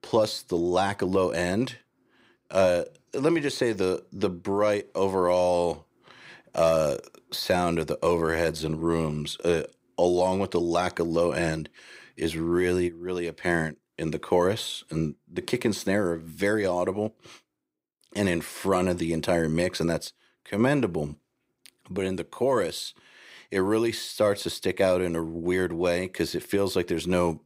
plus the lack of low end. Uh, let me just say the the bright overall uh, sound of the overheads and rooms, uh, along with the lack of low end, is really really apparent in the chorus and the kick and snare are very audible and in front of the entire mix and that's commendable but in the chorus it really starts to stick out in a weird way cuz it feels like there's no